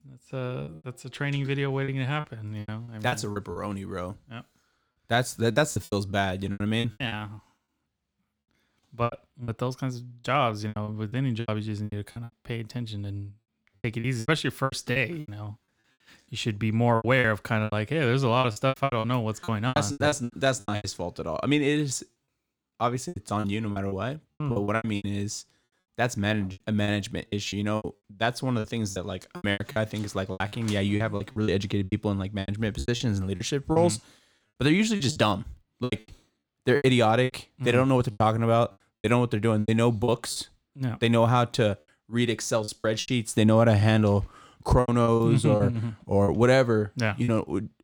that's a that's a training video waiting to happen, you know. I mean, that's a ripperoni, bro. Yeah. That's that that's the feels bad. You know what I mean? Yeah. But with those kinds of jobs, you know, with any job you just need to kind of pay attention and take it easy, especially your first day, you know. You should be more aware of kind of like, hey, there's a lot of stuff I don't know what's going that's, on. That's but- that's not his fault at all. I mean, it is obviously it's on you no matter what. Mm. But what I mean is that's manage- a management issue. You know, that's one of the things that like America I think is like lacking. Yeah, you have like really educated people in like management positions and leadership roles, mm. but they're usually just dumb. Like they're idiotic. Mm-hmm. They don't know what they're talking about. They don't know what they're doing. They know books. Yeah. They know how to read Excel spreadsheets. They know how to handle Chronos mm-hmm, or, mm-hmm. or whatever yeah. you know